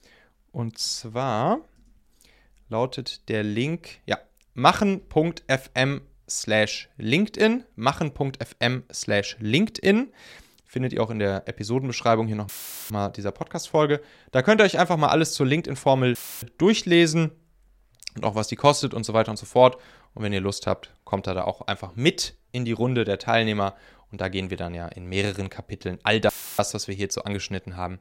Und zwar lautet der Link, ja, machen.fm. Slash LinkedIn, machen.fm slash LinkedIn. Findet ihr auch in der Episodenbeschreibung hier nochmal dieser Podcast-Folge? Da könnt ihr euch einfach mal alles zur LinkedIn-Formel durchlesen und auch was die kostet und so weiter und so fort. Und wenn ihr Lust habt, kommt da da auch einfach mit in die Runde der Teilnehmer. Und da gehen wir dann ja in mehreren Kapiteln all das, was wir hierzu so angeschnitten haben,